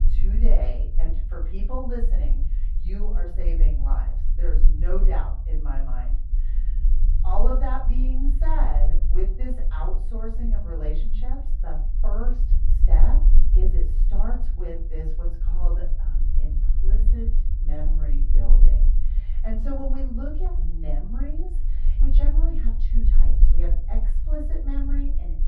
today and for people listening you are saving lives there's no doubt in my mind all of that being said with this outsourcing of relationships the first step is it starts with this what's called um, implicit memory building and so when we look at memories we generally have two types we have explicit memory and